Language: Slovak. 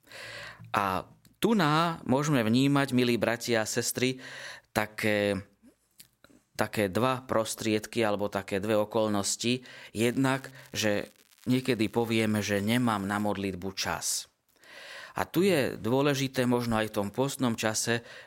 A tu ná, môžeme vnímať, milí bratia a sestry, také, také dva prostriedky, alebo také dve okolnosti. Jednak, že niekedy povieme, že nemám na modlitbu čas. A tu je dôležité možno aj v tom postnom čase